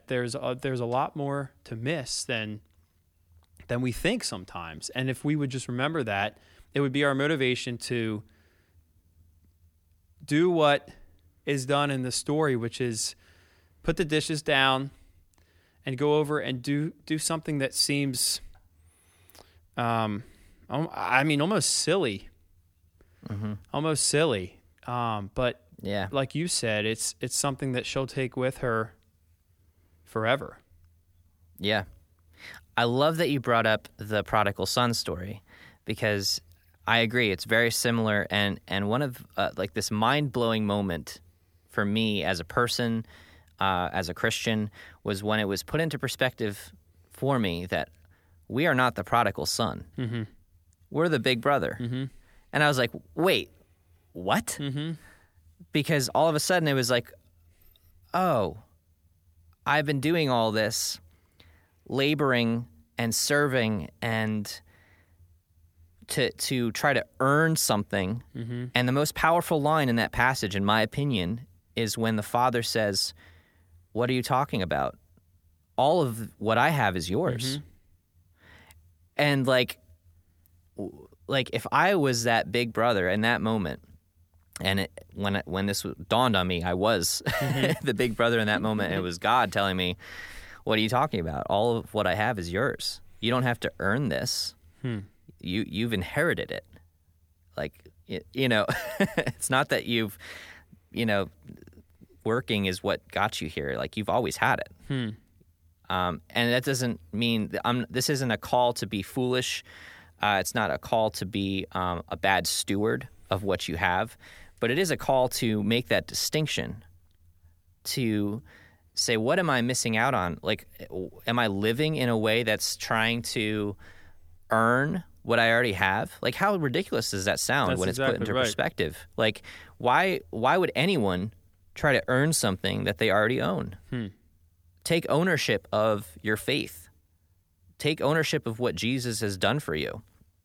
there's a, there's a lot more to miss than than we think sometimes, and if we would just remember that, it would be our motivation to do what is done in the story, which is put the dishes down and go over and do do something that seems, um, I mean, almost silly, mm-hmm. almost silly, um, but. Yeah. Like you said, it's it's something that she'll take with her forever. Yeah. I love that you brought up the prodigal son story because I agree, it's very similar. And, and one of, uh, like, this mind blowing moment for me as a person, uh, as a Christian, was when it was put into perspective for me that we are not the prodigal son. Mm-hmm. We're the big brother. Mm-hmm. And I was like, wait, what? Mm hmm because all of a sudden it was like oh i've been doing all this laboring and serving and to to try to earn something mm-hmm. and the most powerful line in that passage in my opinion is when the father says what are you talking about all of what i have is yours mm-hmm. and like like if i was that big brother in that moment and it, when it, when this was, dawned on me, I was mm-hmm. the big brother in that moment. And it was God telling me, "What are you talking about? All of what I have is yours. You don't have to earn this. Hmm. You you've inherited it. Like it, you know, it's not that you've you know working is what got you here. Like you've always had it. Hmm. Um, and that doesn't mean I'm, this isn't a call to be foolish. Uh, it's not a call to be um, a bad steward of what you have." but it is a call to make that distinction to say what am i missing out on like am i living in a way that's trying to earn what i already have like how ridiculous does that sound that's when it's exactly put into right. perspective like why why would anyone try to earn something that they already own hmm. take ownership of your faith take ownership of what jesus has done for you